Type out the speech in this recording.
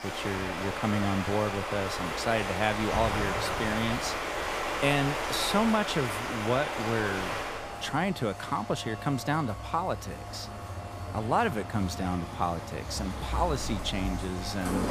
that you're you're coming on board with us. I'm excited to have you. All of your experience. And so much of what we're trying to accomplish here comes down to politics. A lot of it comes down to politics and policy changes. And